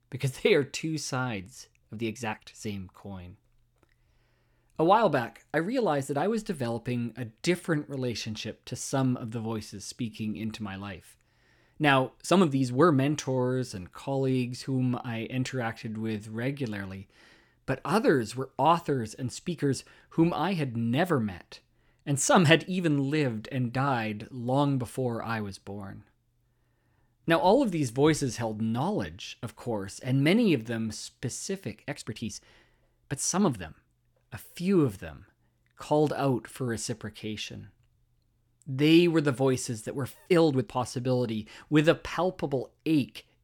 Because they are two sides of the exact same coin. A while back, I realized that I was developing a different relationship to some of the voices speaking into my life. Now, some of these were mentors and colleagues whom I interacted with regularly, but others were authors and speakers whom I had never met, and some had even lived and died long before I was born. Now, all of these voices held knowledge, of course, and many of them specific expertise, but some of them, a few of them, called out for reciprocation. They were the voices that were filled with possibility, with a palpable ache